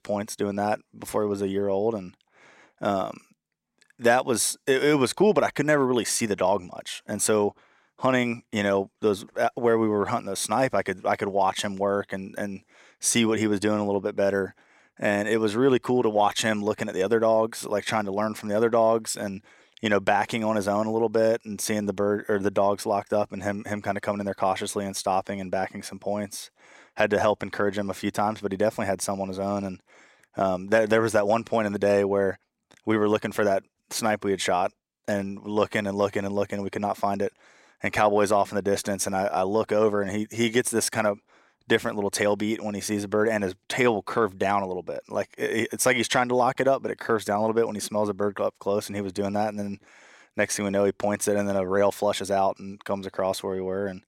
points doing that before he was a year old. And um, that was, it, it was cool, but I could never really see the dog much. And so Hunting, you know, those where we were hunting those snipe, I could I could watch him work and, and see what he was doing a little bit better. And it was really cool to watch him looking at the other dogs, like trying to learn from the other dogs and you know, backing on his own a little bit and seeing the bird or the dogs locked up and him him kind of coming in there cautiously and stopping and backing some points. Had to help encourage him a few times, but he definitely had some on his own. And um th- there was that one point in the day where we were looking for that snipe we had shot and looking and looking and looking we could not find it. And cowboy's off in the distance and i, I look over and he, he gets this kind of different little tail beat when he sees a bird and his tail will curve down a little bit like it, it's like he's trying to lock it up but it curves down a little bit when he smells a bird up close and he was doing that and then next thing we know he points it and then a rail flushes out and comes across where we were and